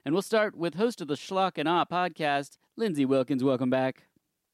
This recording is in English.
And we'll start with host of the Schlock and Ah podcast, Lindsay Wilkins. Welcome back.